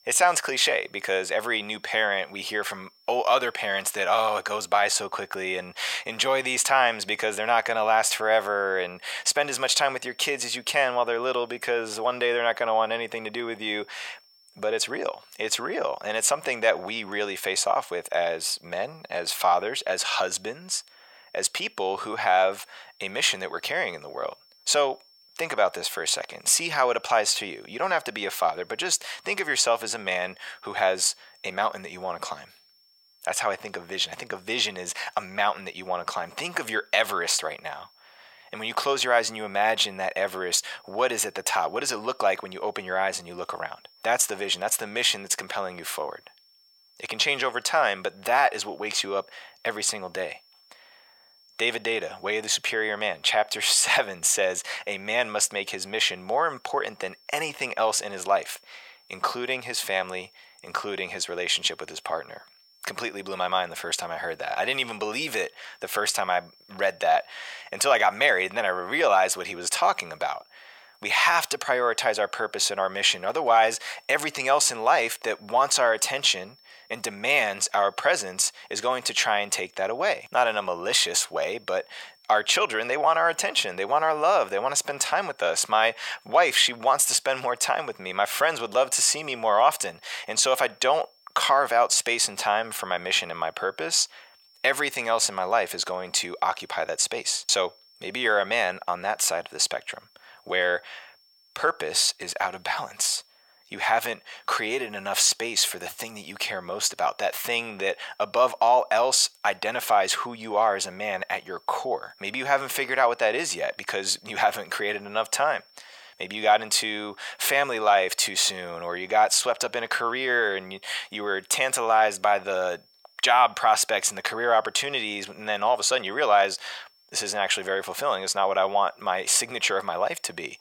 It sounds cliché because every new parent we hear from other parents that oh it goes by so quickly and enjoy these times because they're not going to last forever and spend as much time with your kids as you can while they're little because one day they're not going to want anything to do with you but it's real it's real and it's something that we really face off with as men as fathers as husbands as people who have a mission that we're carrying in the world so Think about this for a second. See how it applies to you. You don't have to be a father, but just think of yourself as a man who has a mountain that you want to climb. That's how I think of vision. I think a vision is a mountain that you want to climb. Think of your Everest right now. And when you close your eyes and you imagine that Everest, what is at the top? What does it look like when you open your eyes and you look around? That's the vision. That's the mission that's compelling you forward. It can change over time, but that is what wakes you up every single day. David Data, Way of the Superior Man, Chapter 7 says a man must make his mission more important than anything else in his life, including his family, including his relationship with his partner. Completely blew my mind the first time I heard that. I didn't even believe it the first time I read that until I got married, and then I realized what he was talking about. We have to prioritize our purpose and our mission. Otherwise, everything else in life that wants our attention and demands our presence is going to try and take that away. Not in a malicious way, but our children, they want our attention. They want our love. They want to spend time with us. My wife, she wants to spend more time with me. My friends would love to see me more often. And so if I don't carve out space and time for my mission and my purpose, everything else in my life is going to occupy that space. So Maybe you're a man on that side of the spectrum where purpose is out of balance. You haven't created enough space for the thing that you care most about, that thing that above all else identifies who you are as a man at your core. Maybe you haven't figured out what that is yet because you haven't created enough time. Maybe you got into family life too soon or you got swept up in a career and you, you were tantalized by the job prospects and the career opportunities. And then all of a sudden you realize, this isn't actually very fulfilling. It's not what I want my signature of my life to be.